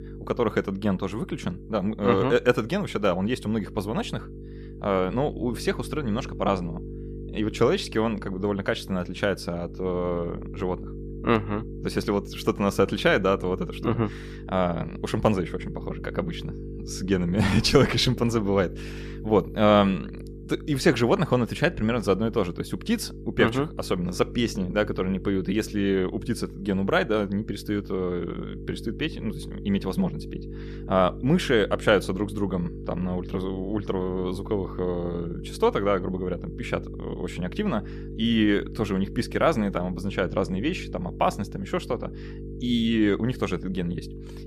у которых этот ген тоже выключен. Да, uh-huh. Этот ген вообще, да, он есть у многих позвоночных, но у всех устроен немножко по-разному. И вот человечески он как бы довольно качественно отличается от животных. Uh-huh. То есть, если вот что-то нас и отличает, да, то вот это что. Uh-huh. А, у шимпанзе еще очень похоже, как обычно, с генами человека и шимпанзе бывает. Вот. А- и у всех животных он отвечает примерно за одно и то же. То есть у птиц, у певчих uh-huh. особенно, за песни, да, которые они поют. И если у птиц этот ген убрать, да, они перестают, перестают петь, ну, то есть иметь возможность петь. Мыши общаются друг с другом там на ультразву- ультразвуковых частотах, да, грубо говоря, там пищат очень активно. И тоже у них писки разные, там обозначают разные вещи, там опасность, там еще что-то. И у них тоже этот ген есть.